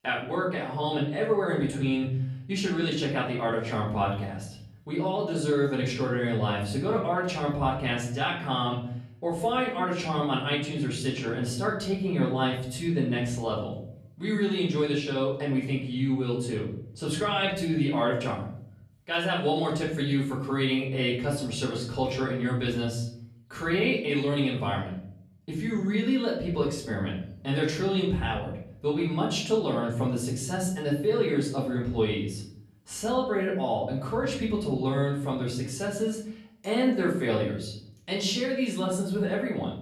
at work, at home, and everywhere in between, you should really check out the Art of Charm podcast. We all deserve an extraordinary life. So go to articharmpodcast.com or find Art of Charm on iTunes or Stitcher and start taking your life to the next level. We really enjoy the show and we think you will too. Subscribe to The Art of Charm. Guys, I have one more tip for you for creating a customer service culture in your business create a learning environment. If you really let people experiment and they're truly empowered, there'll be much to learn from the success and the failures of your employees. Celebrate it all. Encourage people to learn from their successes and their failures and share these lessons with everyone.